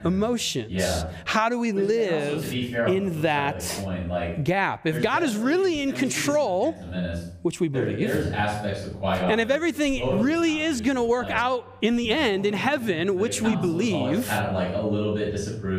emotions. How do we live in that gap? If God is really in control, which we believe, and if everything really is going to work out in the end in heaven, which we believe,